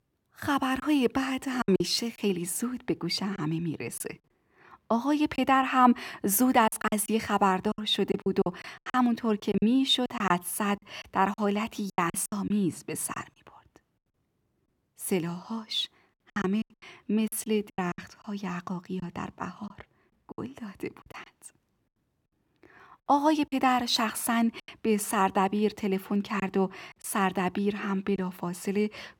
خبرهای بعد همیشه خیلی زود به گوش همه میرسه. آقای پدر هم زود از قضیه خبردار شده بود و همونطور که می شد حد صد در حالتی یعصامیز به سر می برد. سلاحاش همه مثل درخت های عقاقی ها در بهار گل داده بودند. آقای پدر شخصا به سردبیر تلفن کرد و سردبیر هم بلافاصله